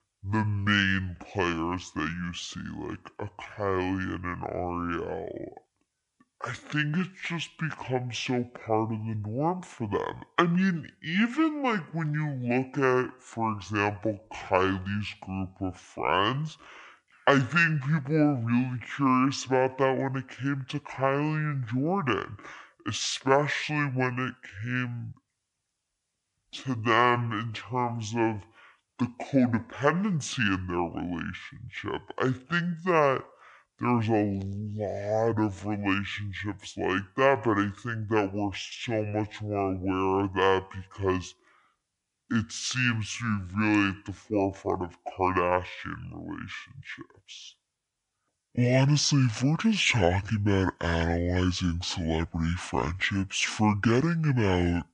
the main players that you see like a and ariel I think it's just become so part of the norm for them. I mean, even like when you look at, for example, Kylie's group of friends, I think people were really curious about that when it came to Kylie and Jordan, especially when it came to them in terms of the codependency in their relationship. I think that there's a lot of relationships like that, but I think that we're so much more aware of that because it seems to be really at the forefront of Kardashian relationships well honestly if we're just talking about analyzing celebrity friendships forgetting about